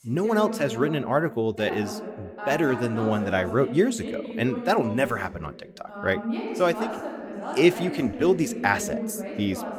no one else has written an article that is better than the one that I wrote years ago. And that'll never happen on TikTok, right? So I think if you can build these assets, these